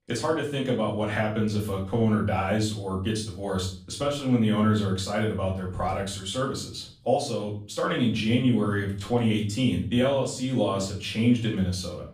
It's hard to think about what happens if a co owner dies or gets divorced, especially when the owners are excited about their products or services. Also, starting in January of 2018, the LLC laws have changed in Minnesota.